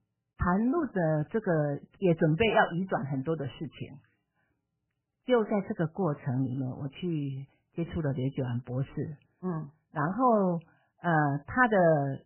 谈路的这个也准备要移转很多的事情，就在这个过程里面，我去接触了刘九然博士，嗯。然后，呃，他的